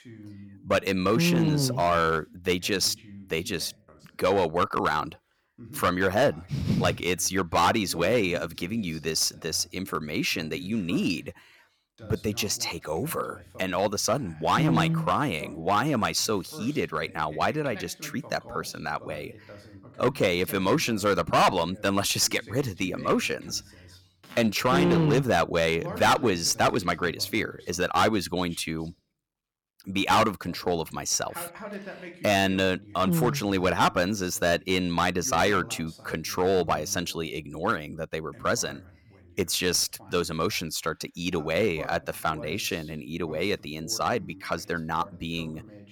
but emotions mm. are they just they just go a workaround from your head like it's your body's way of giving you this this information that you need but they just take over and all of a sudden why mm. am i crying why am i so heated right now why did i just treat that person that way okay if emotions are the problem then let's just get rid of the emotions and trying mm. to live that way that was that was my greatest fear is that i was going to be out of control of myself and uh, unfortunately mm. what happens is that in my desire to control by essentially ignoring that they were present it's just those emotions start to eat away at the foundation and eat away at the inside because they're not being